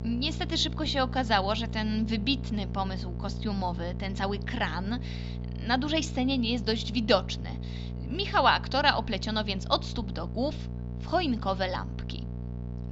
Niestety szybko się okazało, że ten wybitny pomysł kostiumowy, ten cały kran na dużej scenie nie jest dość widoczny. Michała aktora opleciono więc od stóp do głów w choinkowe lampki.